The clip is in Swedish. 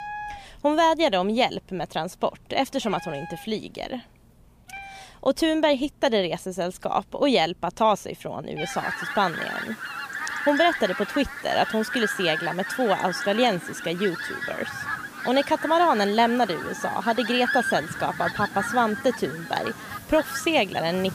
Hon vädjade om hjälp med transport eftersom att hon inte flyger. Och Thunberg hittade resesällskap och hjälp att ta sig från USA till Spanien. Hon berättade på Twitter att hon skulle segla med två australiensiska Youtubers. Och När katamaranen lämnade USA hade Greta sällskap av pappa Svante Thunberg proffsseglaren